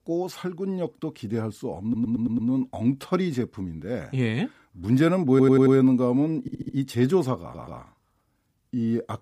살균력도 기대할 수 없는 엉터리 제품인데 예. 문제는 뭐였는가 하면 이 제조사가 이